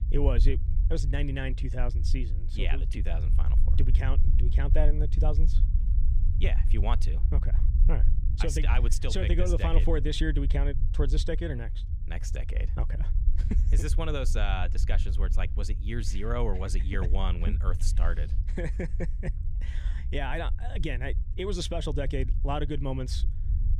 It was it, it was the 99 2000 season. So yeah, would, the 2000 final four. Do we count? Do we count that in the 2000s? Yeah, if you want to. Okay, all right. So I, if st- they, I would still. So pick if they go to the decade. final four this year, do we count it towards this decade or next? Next decade, okay. is this one of those uh, discussions where it's like, was it year zero or was it year one when Earth started? yeah, I don't, again, I, it was a special decade, a lot of good moments,